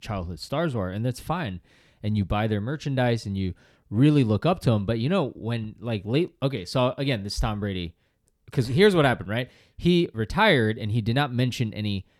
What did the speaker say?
childhood stars were. And that's fine. And you buy their merchandise and you really look up to them. But, you know, when like late, okay. So again, this is Tom Brady, because here's what happened, right? He retired and he did not mention any